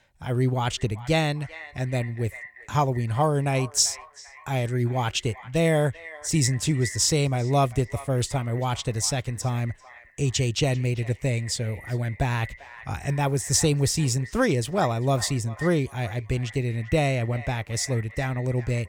I rewatched it again. And then with Halloween Horror Nights, I had rewatched it there. Season two was the same. I loved it the first time I watched it a second time. HHN made it a thing. So I went back. Uh, and that was the same with season three as well. I love season three. I, I binged it in a day. I went back. I slowed it down a little bit.